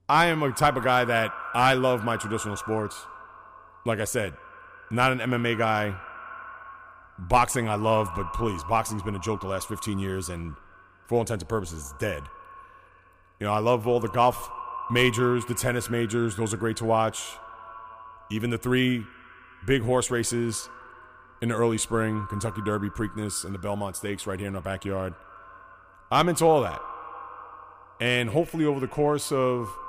I am a type of guy that I love my traditional sports. Like I said, not an MMA guy. Boxing I love, but please, boxing's been a joke the last 15 years and for all intents and purposes it's dead. You know, I love all the golf Majors, the tennis majors, those are great to watch. Even the three big horse races in the early spring Kentucky Derby, Preakness, and the Belmont Stakes right here in our backyard. I'm into all that. And hopefully, over the course of